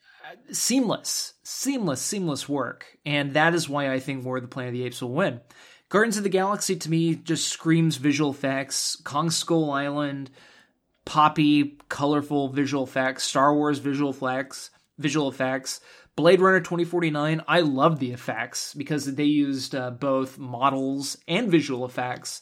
seamless, seamless, seamless work. And that is why I think *War of the Planet of the Apes* will win. Gardens of the Galaxy* to me just screams visual effects. Kong Skull Island, poppy, colorful visual effects. *Star Wars* visual effects, visual effects. Blade Runner 2049, I loved the effects because they used uh, both models and visual effects.